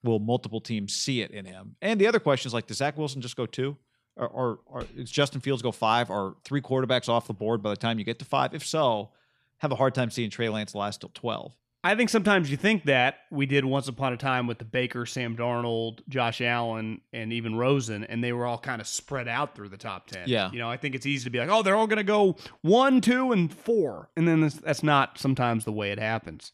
will multiple teams see it in him? And the other question is, like, does Zach Wilson just go two, or does or, or, Justin Fields go five, or three quarterbacks off the board by the time you get to five? If so, have a hard time seeing Trey Lance last till twelve. I think sometimes you think that we did once upon a time with the Baker, Sam Darnold, Josh Allen, and even Rosen, and they were all kind of spread out through the top ten. Yeah, you know, I think it's easy to be like, oh, they're all going to go one, two, and four, and then this, that's not sometimes the way it happens.